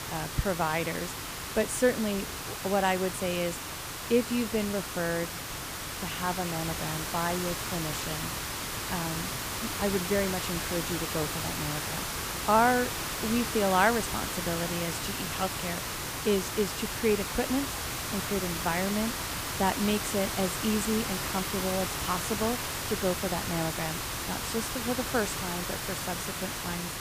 Uh, providers. but certainly what I would say is if you've been referred to have a mammogram by your clinician, um, you, I would very much encourage you to go for that mammogram. Our We feel our responsibility as GE Healthcare is is to create equipment, and create an environment that makes it as easy and comfortable as possible to go for that mammogram not just for the first time but for subsequent times